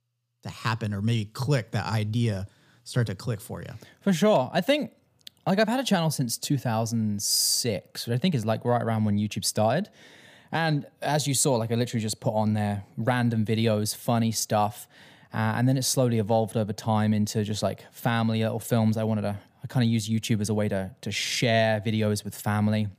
to happen or maybe click that idea start to click for you for sure i think like i've had a channel since 2006 which i think is like right around when youtube started and as you saw like i literally just put on there random videos funny stuff uh, and then it slowly evolved over time into just like family or films i wanted to Kind of use YouTube as a way to to share videos with family,